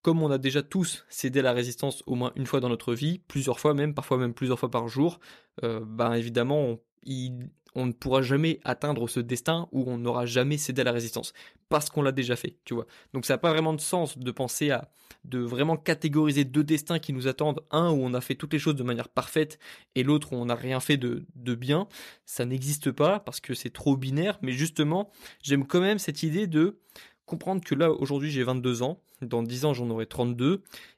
comme on a déjà tous cédé à la résistance au moins une fois dans notre vie, plusieurs fois même, parfois même plusieurs fois par jour, euh, bah évidemment... On il, on ne pourra jamais atteindre ce destin où on n'aura jamais cédé à la résistance, parce qu'on l'a déjà fait, tu vois. Donc ça n'a pas vraiment de sens de penser à... de vraiment catégoriser deux destins qui nous attendent, un où on a fait toutes les choses de manière parfaite, et l'autre où on n'a rien fait de, de bien. Ça n'existe pas, parce que c'est trop binaire, mais justement, j'aime quand même cette idée de comprendre que là, aujourd'hui, j'ai 22 ans, dans 10 ans, j'en aurai 32,